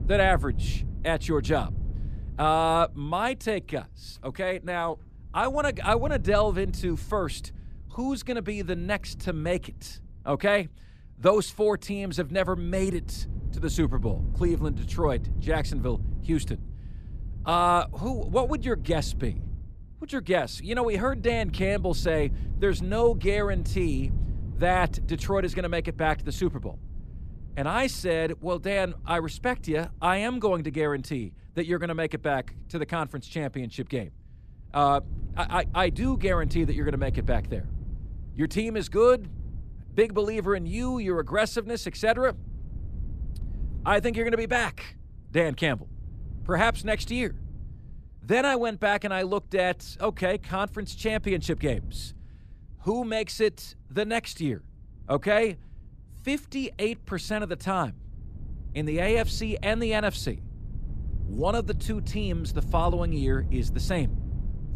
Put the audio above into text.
than average. At your job, uh, my take us okay. Now, I want to I want to delve into first who's going to be the next to make it. Okay, those four teams have never made it to the Super Bowl: Cleveland, Detroit, Jacksonville, Houston. Uh, who? What would your guess be? What's your guess? You know, we heard Dan Campbell say there's no guarantee that Detroit is going to make it back to the Super Bowl and i said well dan i respect you i am going to guarantee that you're going to make it back to the conference championship game uh, I, I, I do guarantee that you're going to make it back there your team is good big believer in you your aggressiveness etc i think you're going to be back dan campbell perhaps next year then i went back and i looked at okay conference championship games who makes it the next year okay 58% of the time in the AFC and the NFC one of the two teams the following year is the same